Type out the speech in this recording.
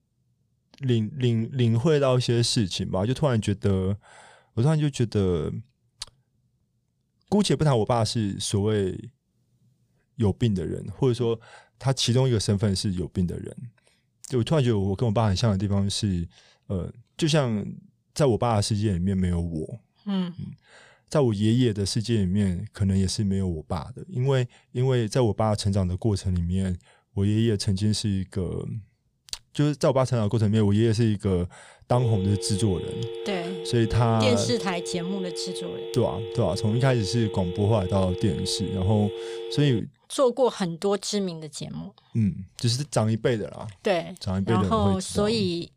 领领領,领会到一些事情吧，就突然觉得，我突然就觉得，姑且不谈我爸是所谓有病的人，或者说他其中一个身份是有病的人。就我突然觉得我跟我爸很像的地方是，呃，就像在我爸的世界里面没有我，嗯，嗯在我爷爷的世界里面可能也是没有我爸的，因为因为在我爸成长的过程里面，我爷爷曾经是一个，就是在我爸成长的过程里面，我爷爷是一个当红的制作人，对，所以他电视台节目的制作人，对啊对啊，从一开始是广播，化到电视，然后所以。做过很多知名的节目，嗯，就是长一辈的啦，对，长一辈的。然后，所以